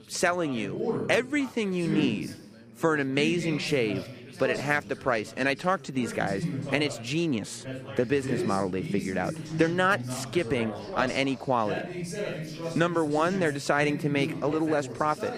selling you everything you need for an amazing shave, but at half the price. And I talked to these guys, and it's genius the business model they figured out. They're not skipping on any quality. Number one, they're deciding to make a little less profit